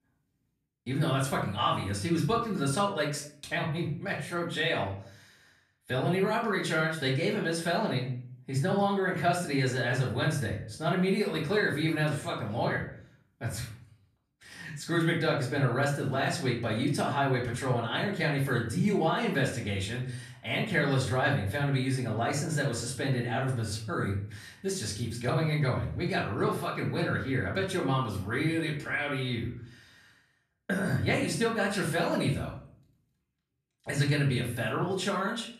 even though that's fucking obvious, he was booked into the Salt Lakes County Metro Jail. Felony robbery charge. They gave him his felony. He's no longer in custody as of Wednesday. It's not immediately clear if he even has a fucking lawyer. That's... Scrooge McDuck has been arrested last week by Utah Highway Patrol in Iron County for a DUI investigation and careless driving, found to be using a license that was suspended out of Missouri. This just keeps going and going. We got a real fucking winner here. I bet your mama's really proud of you. yeah, you still got your felony, though. Is it going to be a federal charge?